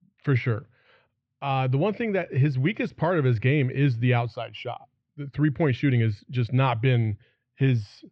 for sure uh, the one thing that his weakest part of his game is the outside shot the three-point shooting has just not been his